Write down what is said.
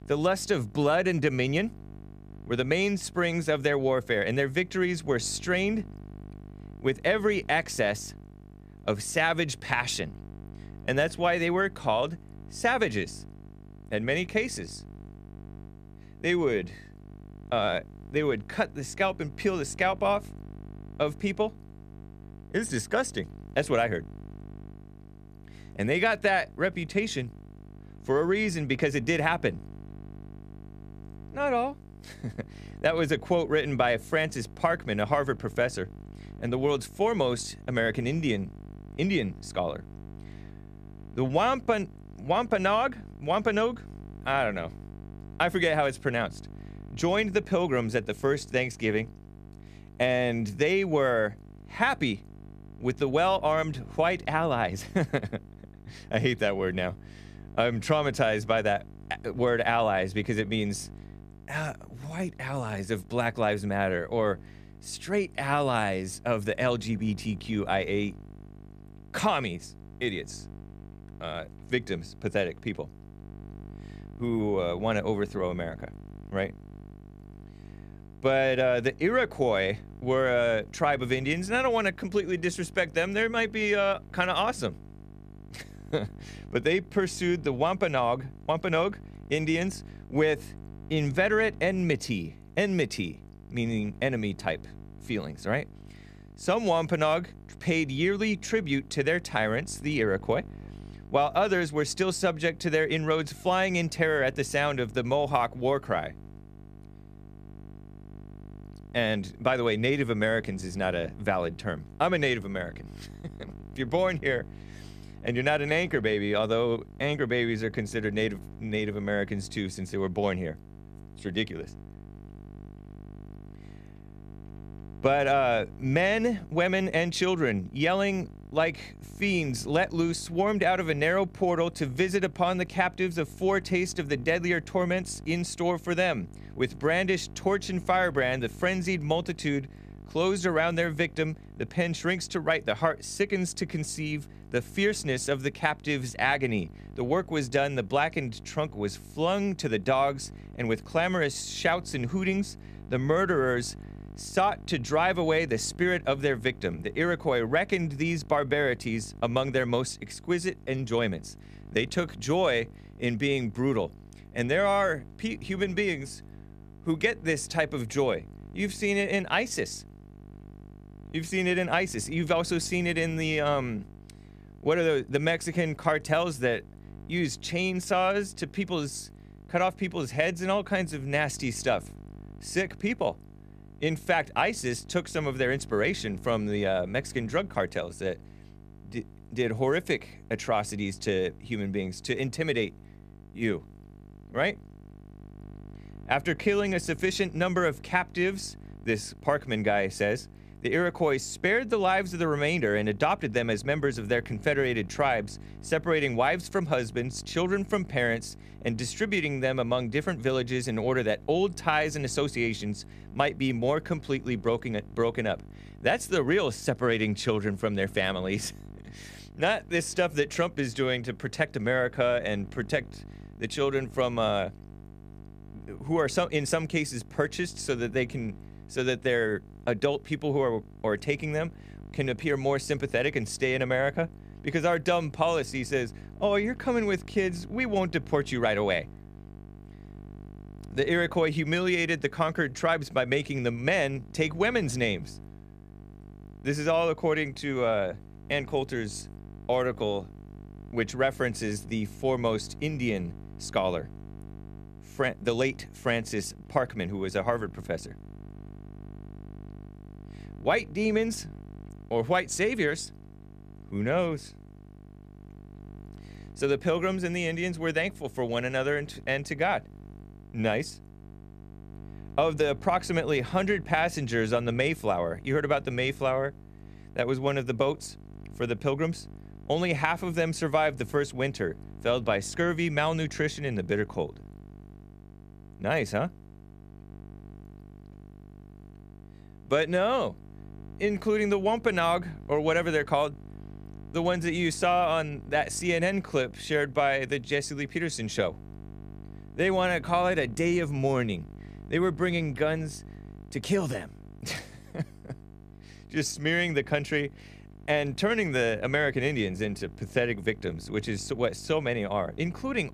the lust of blood and dominion were the mainsprings of their warfare, and their victories were strained with every excess of savage passion. And that's why they were called savages in many cases. They would, uh, they would cut the scalp and peel the scalp off. Of people, is disgusting. That's what I heard, and they got that reputation for a reason because it did happen. Not all. that was a quote written by Francis Parkman, a Harvard professor and the world's foremost American Indian Indian scholar. The Wampan- Wampanog Wampanoag, I don't know, I forget how it's pronounced. Joined the Pilgrims at the first Thanksgiving. And they were happy with the well armed white allies. I hate that word now. I'm traumatized by that word allies because it means uh, white allies of Black Lives Matter or straight allies of the LGBTQIA commies, idiots, uh, victims, pathetic people who uh, want to overthrow America, right? But uh, the Iroquois were a tribe of indians and i don't want to completely disrespect them they might be uh, kind of awesome but they pursued the wampanoag wampanoag indians with inveterate enmity enmity meaning enemy type feelings right some wampanoag paid yearly tribute to their tyrants the iroquois while others were still subject to their inroads flying in terror at the sound of the mohawk war cry and by the way native americans is not a valid term i'm a native american if you're born here and you're not an anchor baby although anchor babies are considered native native americans too since they were born here it's ridiculous but uh, men women and children yelling like fiends let loose, swarmed out of a narrow portal to visit upon the captives a foretaste of the deadlier torments in store for them. With brandished torch and firebrand, the frenzied multitude closed around their victim. The pen shrinks to write, the heart sickens to conceive the fierceness of the captive's agony. The work was done, the blackened trunk was flung to the dogs, and with clamorous shouts and hootings, the murderers sought to drive away the spirit of their victim the iroquois reckoned these barbarities among their most exquisite enjoyments they took joy in being brutal and there are pe- human beings who get this type of joy you've seen it in isis you've seen it in isis you've also seen it in the um, what are the, the mexican cartels that use chainsaws to people's cut off people's heads and all kinds of nasty stuff sick people in fact, ISIS took some of their inspiration from the uh, Mexican drug cartels that d- did horrific atrocities to human beings to intimidate you, right? After killing a sufficient number of captives, this Parkman guy says. The Iroquois spared the lives of the remainder and adopted them as members of their confederated tribes, separating wives from husbands, children from parents, and distributing them among different villages in order that old ties and associations might be more completely broken up. That's the real separating children from their families. Not this stuff that Trump is doing to protect America and protect the children from uh who are some in some cases purchased so that they can so that they're Adult people who are or taking them can appear more sympathetic and stay in America because our dumb policy says, Oh, you're coming with kids, we won't deport you right away. The Iroquois humiliated the conquered tribes by making the men take women's names. This is all according to uh, Ann Coulter's article, which references the foremost Indian scholar, Fran- the late Francis Parkman, who was a Harvard professor. White demons or white saviors? Who knows? So the pilgrims and the Indians were thankful for one another and to God. Nice. Of the approximately 100 passengers on the Mayflower, you heard about the Mayflower? That was one of the boats for the pilgrims. Only half of them survived the first winter, felled by scurvy, malnutrition, and the bitter cold. Nice, huh? But no. Including the Wampanoag, or whatever they're called, the ones that you saw on that CNN clip shared by the Jesse Lee Peterson show. They want to call it a day of mourning. They were bringing guns to kill them, just smearing the country and turning the American Indians into pathetic victims, which is what so many are, including